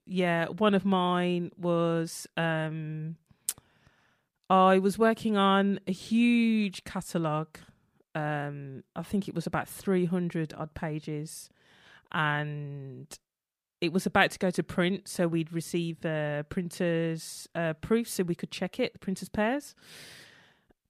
yeah, one of mine was um, I was working on a huge catalogue. Um, I think it was about 300 odd pages. And it was about to go to print. So, we'd receive the printer's uh, proof so we could check it the printer's pairs.